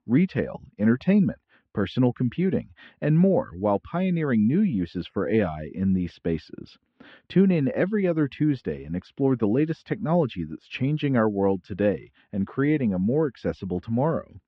retail, entertainment, personal computing, and more, while pioneering new uses for AI in these spaces. Tune in every other Tuesday and explore the latest technology that's changing our world today and creating a more accessible tomorrow.